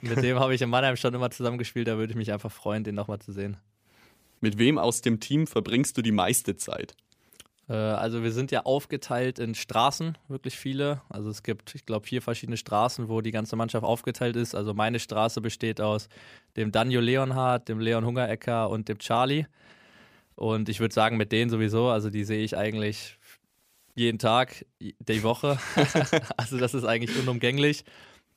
mit dem habe ich in Mannheim schon immer zusammengespielt, da würde ich mich einfach freuen, den nochmal zu sehen. Mit wem aus dem Team verbringst du die meiste Zeit? Also, wir sind ja aufgeteilt in Straßen, wirklich viele. Also, es gibt, ich glaube, vier verschiedene Straßen, wo die ganze Mannschaft aufgeteilt ist. Also, meine Straße besteht aus dem Daniel Leonhardt, dem Leon Hungerecker und dem Charlie. Und ich würde sagen, mit denen sowieso. Also, die sehe ich eigentlich jeden Tag, die Woche. also, das ist eigentlich unumgänglich.